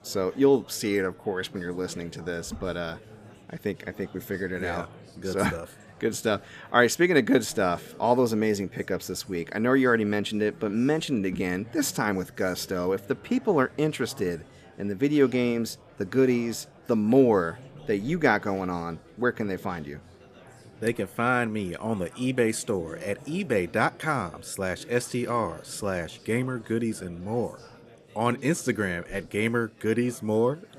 so you'll see it of course when you're listening to this but uh i think i think we figured it yeah, out good so, stuff good stuff all right speaking of good stuff all those amazing pickups this week i know you already mentioned it but mention it again this time with gusto if the people are interested in the video games the goodies the more that you got going on where can they find you they can find me on the ebay store at ebay.com str gamer goodies and more on instagram at gamergoodiesmore,